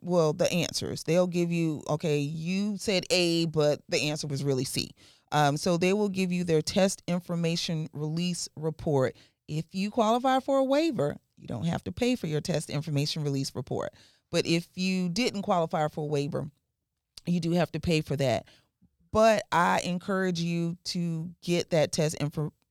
well, the answers. They'll give you, okay, you said A, but the answer was really C. Um, so they will give you their test information release report if you qualify for a waiver you don't have to pay for your test information release report but if you didn't qualify for a waiver you do have to pay for that but i encourage you to get that test inf-